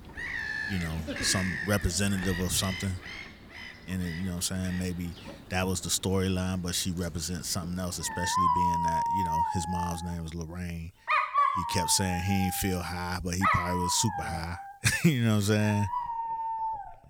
you know, some representative of something. And it, you know what I'm saying? Maybe that was the storyline, but she represents something else, especially being that, you know, his mom's name was Lorraine. He kept saying he ain't feel high, but he probably was super high, you know what I'm saying?